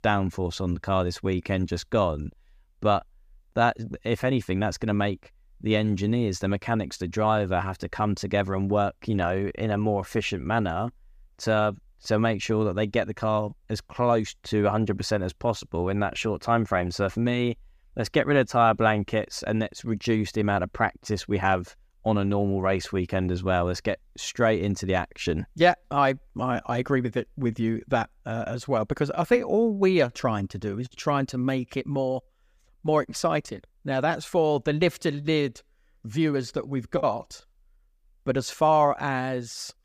downforce on the car this weekend, just gone. But that, if anything, that's going to make the engineers, the mechanics, the driver have to come together and work, you know, in a more efficient manner to to make sure that they get the car as close to 100% as possible in that short time frame. So for me, let's get rid of tyre blankets and let's reduce the amount of practice we have. On a normal race weekend as well. Let's get straight into the action. Yeah, I I, I agree with it with you that uh, as well because I think all we are trying to do is trying to make it more more exciting. Now that's for the lifted lid viewers that we've got, but as far as